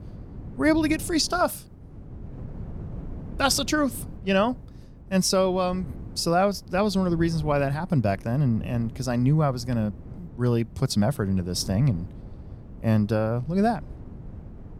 we're able to get free stuff. That's the truth, you know. And so, um, so that was that was one of the reasons why that happened back then, and and because I knew I was going to really put some effort into this thing, and and uh, look at that,